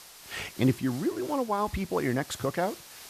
And if you really want to wow people at your next cookout,